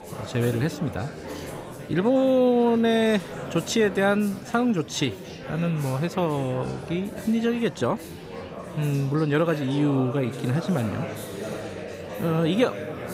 제외를 했습니다. 일본의 조치에 대한 상응조치라는 뭐 해석이 합리적이겠죠. 음, 물론 여러가지 이유가 있긴 하지만요. 어, 이게